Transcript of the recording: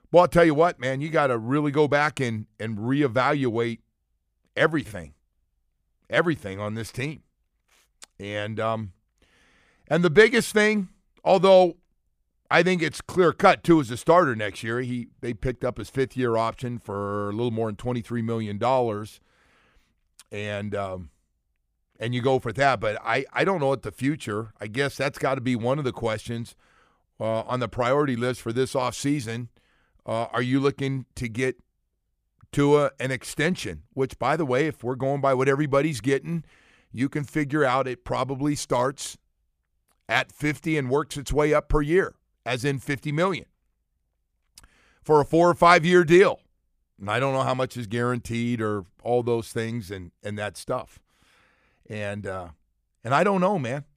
well, I'll tell you what, man, you gotta really go back and, and reevaluate everything everything on this team and um and the biggest thing although I think it's clear cut too as a starter next year he they picked up his fifth year option for a little more than 23 million dollars and um and you go for that but I I don't know what the future I guess that's got to be one of the questions uh on the priority list for this offseason uh are you looking to get to a, an extension, which, by the way, if we're going by what everybody's getting, you can figure out it probably starts at 50 and works its way up per year, as in 50 million, for a four- or five-year deal. And I don't know how much is guaranteed or all those things and, and that stuff. And, uh, and I don't know, man.